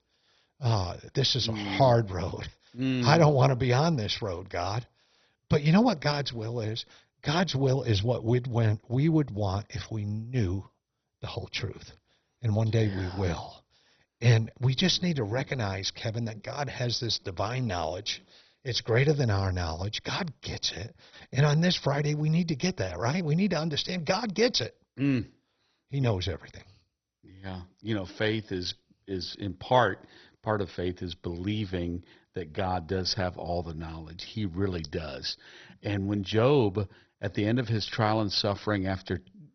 uh, this is a hard road. Mm. I don't want to be on this road, God. But you know what God's will is? God's will is what we'd, we would want if we knew the whole truth. And one day yeah. we will. And we just need to recognize, Kevin, that God has this divine knowledge. It's greater than our knowledge. God gets it. And on this Friday, we need to get that, right? We need to understand God gets it. Mm. He knows everything. Yeah. You know, faith is, is in part part of faith is believing that god does have all the knowledge he really does and when job at the end of his trial and suffering after